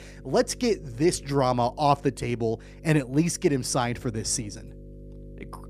Let's get this drama off the table and it at least get him signed for this season.